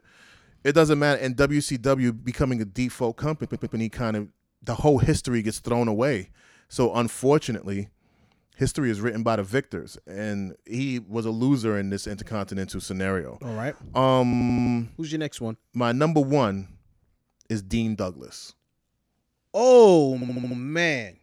it doesn't matter. And WCW becoming a default company, kind of the whole history gets thrown away. So unfortunately. History is written by the victors and he was a loser in this intercontinental scenario. All right. Um who's your next one? My number 1 is Dean Douglas. Oh man.